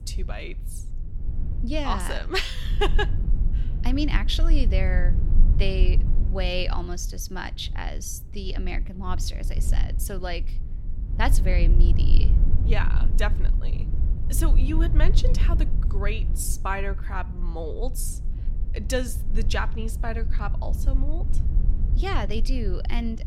two bites yeah awesome I mean actually they're they weigh almost as much as the American lobster as I said so like that's very meaty yeah definitely so you had mentioned how the great spider crab molts. Does the Japanese spider crab also molt? Yeah, they do. And